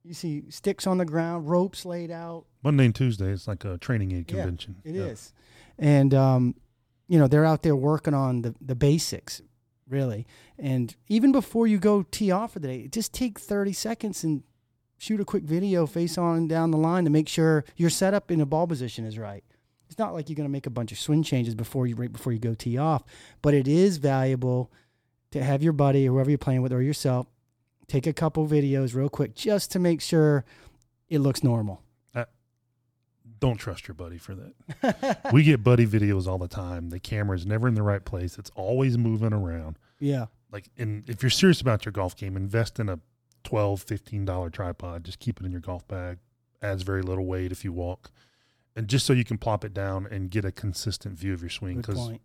You see sticks on the ground, ropes laid out. Monday and Tuesday, it's like a training aid convention. Yeah, it yeah. is, and um, you know they're out there working on the the basics, really. And even before you go tee off for the day, just take thirty seconds and shoot a quick video face on down the line to make sure your setup in a ball position is right. It's not like you're going to make a bunch of swing changes before you right before you go tee off, but it is valuable to have your buddy or whoever you're playing with or yourself take a couple videos real quick just to make sure it looks normal. I don't trust your buddy for that. we get buddy videos all the time. The camera is never in the right place. It's always moving around. Yeah, like in, if you're serious about your golf game, invest in a twelve fifteen dollar tripod. Just keep it in your golf bag. Adds very little weight if you walk and just so you can plop it down and get a consistent view of your swing cuz